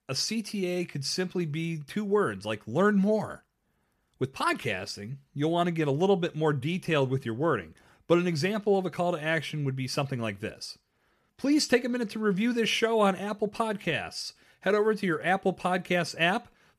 A CTA could simply be two words like learn more. With podcasting, you'll want to get a little bit more detailed with your wording, but an example of a call to action would be something like this please take a minute to review this show on apple podcasts head over to your apple podcasts app